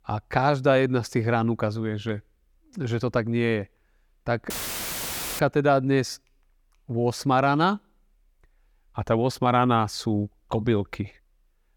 A každá jedna z tých rán ukazuje, že, že to tak nie je. Tak čaká teda dnes 8 rána. A tá 8 rána sú kobylky.